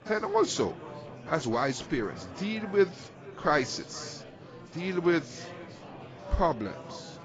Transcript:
then also as wise parents deal with crisis deal with problems